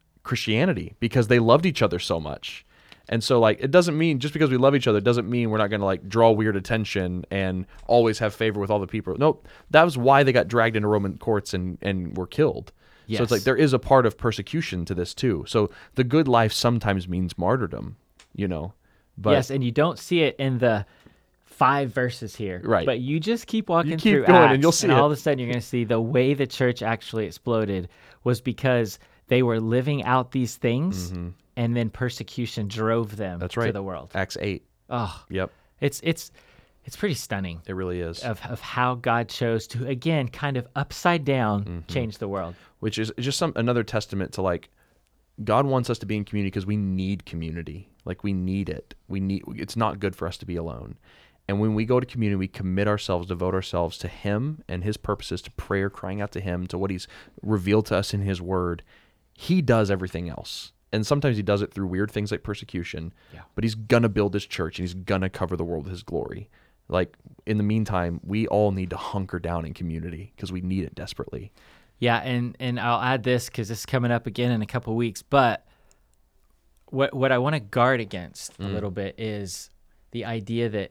Christianity because they loved each other so much. And so like it doesn't mean just because we love each other doesn't mean we're not gonna like draw weird attention and always have favor with all the people. Nope. That was why they got dragged into Roman courts and, and were killed. Yes. So it's like there is a part of persecution to this too. So the good life sometimes means martyrdom, you know. But Yes, and you don't see it in the five verses here. Right. But you just keep walking you keep through going Acts, it and you'll see and it. all of a sudden you're gonna see the way the church actually exploded was because they were living out these things mm-hmm. and then persecution drove them That's right. to the world. Acts eight. Oh. Yep. It's it's it's pretty stunning. It really is of, of how God chose to again, kind of upside down, mm-hmm. change the world. Which is just some another testament to like, God wants us to be in community because we need community. Like we need it. We need. It's not good for us to be alone. And when we go to community, we commit ourselves, devote ourselves to Him and His purposes, to prayer, crying out to Him, to what He's revealed to us in His Word. He does everything else, and sometimes He does it through weird things like persecution. Yeah. But He's gonna build this church, and He's gonna cover the world with His glory like in the meantime we all need to hunker down in community cuz we need it desperately. Yeah, and and I'll add this cuz this is coming up again in a couple of weeks, but what what I want to guard against mm. a little bit is the idea that